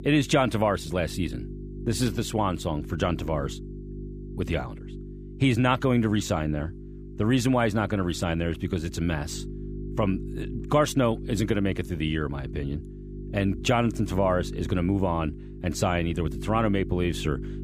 it is John Tavares' last season. This is the swan song for John Tavares with the Islanders. He's is not going to resign there. The reason why he's not going to resign there is because it's a mess. From Gar isn't going to make it through the year, in my opinion and jonathan tavares is going to move on and sign either with the toronto maple leafs or